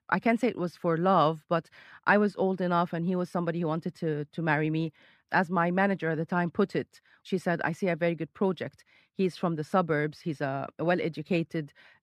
I can't say it was for love, but I was old enough. And he was somebody who wanted to, to marry me. As my manager at the time put it, she said, I see a very good project. He's from the suburbs. He's a well educated,